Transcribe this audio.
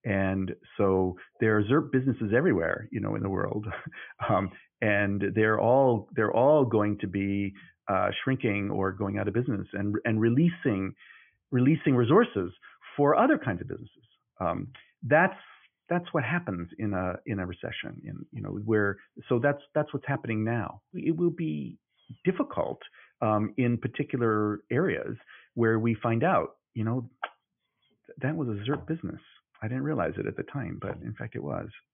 and so there are Zerp businesses everywhere, you know, in the world, um, and they're all they're all going to be uh, shrinking or going out of business and and releasing. Releasing resources for other kinds of businesses—that's um, that's what happens in a in a recession. In, you know, where so that's, that's what's happening now. It will be difficult um, in particular areas where we find out. You know th- that was a zerk business. I didn't realize it at the time, but in fact it was.